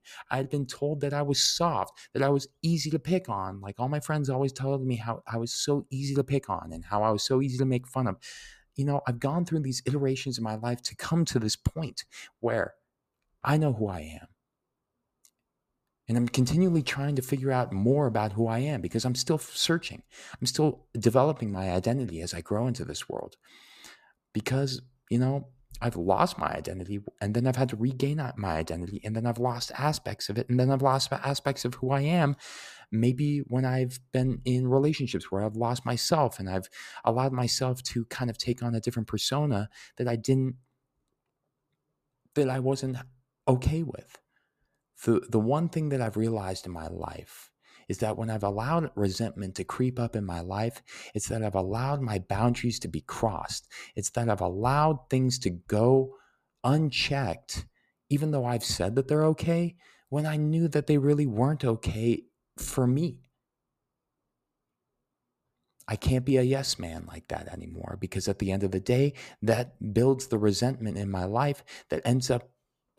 I had been told that I was soft, that I was easy to pick on. Like all my friends always told me how I was so easy to pick on and how I was so easy to make fun of. You know, I've gone through these iterations in my life to come to this point where I know who I am. And I'm continually trying to figure out more about who I am because I'm still searching. I'm still developing my identity as I grow into this world. Because, you know, I've lost my identity and then I've had to regain my identity and then I've lost aspects of it and then I've lost aspects of who I am. Maybe when I've been in relationships where I've lost myself and I've allowed myself to kind of take on a different persona that I didn't, that I wasn't okay with. The, the one thing that I've realized in my life is that when I've allowed resentment to creep up in my life, it's that I've allowed my boundaries to be crossed. It's that I've allowed things to go unchecked, even though I've said that they're okay, when I knew that they really weren't okay for me. I can't be a yes man like that anymore because at the end of the day, that builds the resentment in my life that ends up.